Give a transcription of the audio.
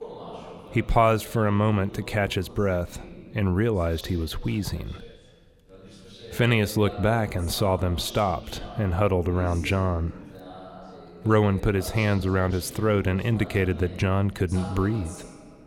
He paused for a moment to catch his breath and realized he was wheezing. Phineas looked back and saw them stopped and huddled around John rowan put his hands around his throat and indicated that john couldn't breathe